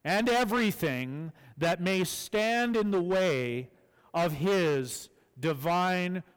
and everything that may stand in the way of his divine